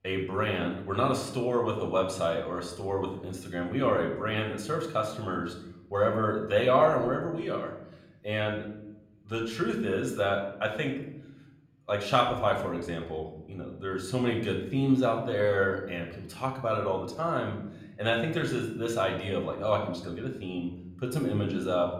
a brand; we're not a store with a website or a store with an Instagram. We are a brand that serves customers wherever they are and wherever we are. And the truth is that I think, like Shopify, for example, you know, there's so many good themes out there, and people talk about it all the time. And I think there's this, this idea of like, oh, I can just go get a theme, put some images up,